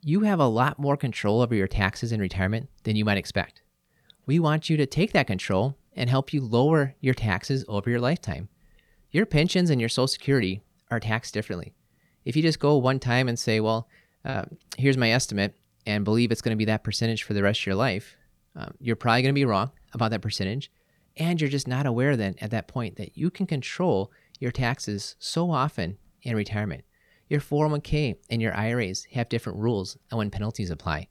You have a lot more control over your taxes in retirement than you might expect. We want you to take that control and help you lower your taxes over your lifetime. Your pensions and your Social Security are taxed differently. If you just go one time and say, "Well, uh, here's my estimate." and believe it's going to be that percentage for the rest of your life um, you're probably going to be wrong about that percentage and you're just not aware then at that point that you can control your taxes so often in retirement your 401k and your iras have different rules and when penalties apply